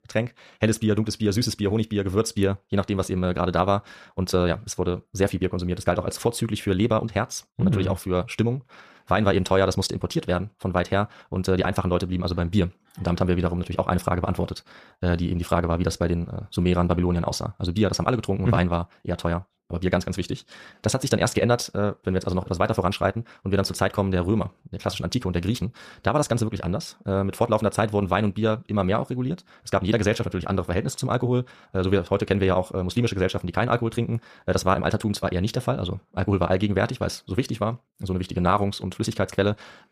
Getränk. Helles Bier, dunkles Bier, süßes Bier, Honigbier, Gewürzbier, je nachdem, was eben äh, gerade da war. Und, äh, ja, es wurde sehr viel Bier konsumiert. Es galt auch als vorzüglich für Leber und Herz und mm. natürlich auch für Stimmung. Wein war eben teuer, das musste importiert werden von weit her und äh, die einfachen Leute blieben also beim Bier. Und damit haben wir wiederum natürlich auch eine Frage beantwortet, äh, die eben die Frage war, wie das bei den äh, Sumerern, Babyloniern aussah. Also Bier, das haben alle getrunken mhm. und Wein war eher teuer, aber Bier ganz, ganz wichtig. Das hat sich dann erst geändert, äh, wenn wir jetzt also noch etwas weiter voranschreiten und wir dann zur Zeit kommen der Römer der klassischen Antike und der Griechen, da war das Ganze wirklich anders. Äh, mit fortlaufender Zeit wurden Wein und Bier immer mehr auch reguliert. Es gab in jeder Gesellschaft natürlich andere Verhältnisse zum Alkohol. Äh, so wie heute kennen wir ja auch äh, muslimische Gesellschaften, die keinen Alkohol trinken. Äh, das war im Altertum zwar eher nicht der Fall. Also Alkohol war allgegenwärtig, weil es so wichtig war. So also eine wichtige Nahrungs- und Flüssigkeitsquelle.